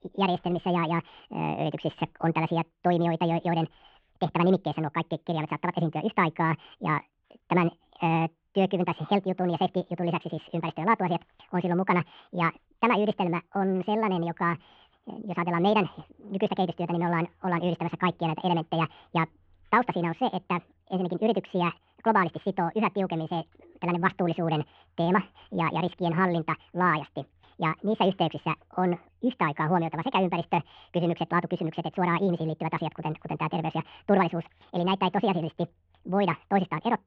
järjestelmissä ja, ja ö, yrityksissä on tällaisia toimijoita, jo, joiden tehtävän nimikkeessä nuo kaikki kirjaimet saattavat esiintyä yhtä aikaa ja Tämän ö, työkyvyn tai health-jutun ja safety-jutun lisäksi siis ympäristö- ja laatuasiat on silloin mukana. Ja tämä yhdistelmä on sellainen, joka jos ajatellaan meidän nykyistä kehitystyötä, niin me ollaan, ollaan yhdistämässä kaikkia näitä elementtejä. Ja tausta siinä on se, että ensinnäkin yrityksiä globaalisti sitoo yhä tiukemmin se tällainen vastuullisuuden teema ja, ja, riskien hallinta laajasti. Ja niissä yhteyksissä on yhtä aikaa huomioitava sekä ympäristökysymykset, laatukysymykset, että suoraan ihmisiin liittyvät asiat, kuten, kuten tämä terveys ja turvallisuus. Eli näitä ei tosiasiallisesti voida toisistaan